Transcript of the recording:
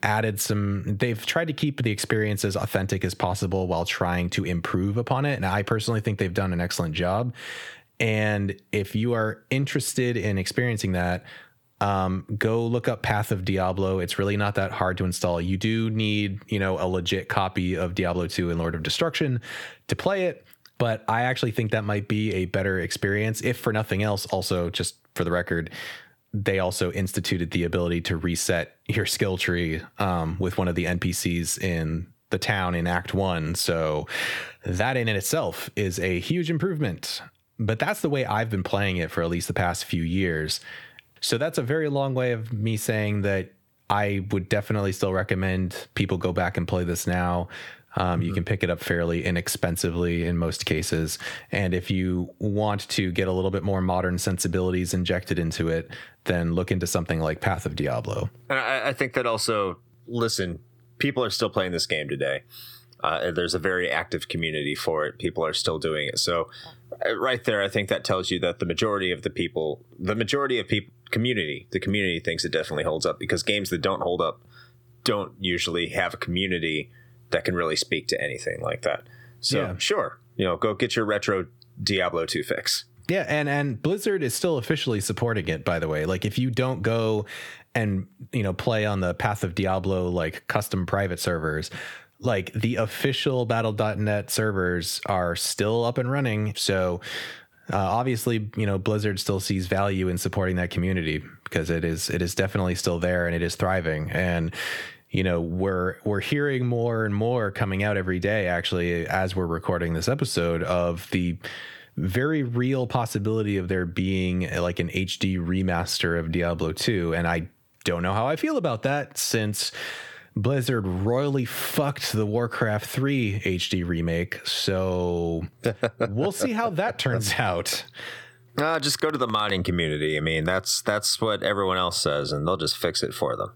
added some, they've tried to keep the experience as authentic as possible while trying to improve upon it. And I personally think they've done an excellent job. And if you are interested in experiencing that, um, go look up Path of Diablo. It's really not that hard to install. You do need, you know, a legit copy of Diablo 2 and Lord of Destruction to play it. But I actually think that might be a better experience, if for nothing else. Also, just for the record, they also instituted the ability to reset your skill tree um, with one of the NPCs in the town in Act One. So, that in, in itself is a huge improvement. But that's the way I've been playing it for at least the past few years. So, that's a very long way of me saying that I would definitely still recommend people go back and play this now. Um, mm-hmm. You can pick it up fairly inexpensively in most cases, and if you want to get a little bit more modern sensibilities injected into it, then look into something like Path of Diablo. And I, I think that also, listen, people are still playing this game today. Uh, there is a very active community for it. People are still doing it, so right there, I think that tells you that the majority of the people, the majority of people community, the community thinks it definitely holds up because games that don't hold up don't usually have a community that can really speak to anything like that. So, yeah. sure. You know, go get your retro Diablo 2 fix. Yeah, and and Blizzard is still officially supporting it by the way. Like if you don't go and, you know, play on the Path of Diablo like custom private servers, like the official battle.net servers are still up and running. So, uh, obviously, you know, Blizzard still sees value in supporting that community because it is it is definitely still there and it is thriving and you know, we're we're hearing more and more coming out every day, actually, as we're recording this episode, of the very real possibility of there being like an HD remaster of Diablo two. And I don't know how I feel about that since Blizzard royally fucked the Warcraft three HD remake. So we'll see how that turns out. Uh, just go to the modding community. I mean, that's that's what everyone else says, and they'll just fix it for them.